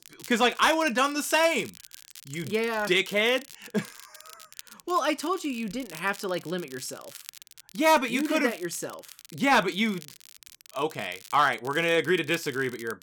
sp- like i would have done the same you yeah. dickhead Well, I told you, you didn't have to like limit yourself. Yeah, but you, you could limit yourself. Yeah, but you. Okay. All right. We're going to agree to disagree, but you're a